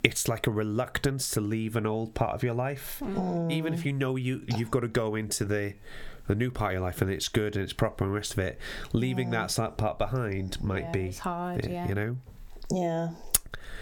it's like a reluctance to leave an old part of your life, mm. even if you know you, you've got to go into the, the new part of your life and it's good and it's proper and the rest of it, leaving yeah. that sad part behind might yeah, be it's hard, yeah. you know?